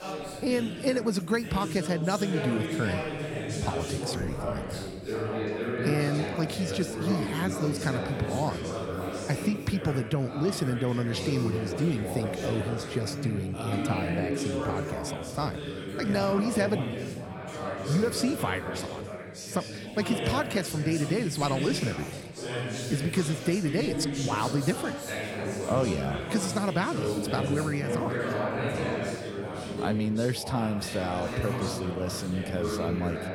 And and it was a great podcast, it had nothing to do with current politics or anything like that. And like he's just he has those kind of people on. I think people that don't listen and don't understand what he's doing think, oh, he's just doing anti-vaccine podcasts all the time. Like, yeah. no, he's having UFC fighters on. Some like his podcast from day to day. That's why I don't listen every day. Is because it's day to day. It's wildly different. Oh, yeah. Because it's not about him, it's about whoever he has on. I mean, there's times that I'll purposely listen because I'm like,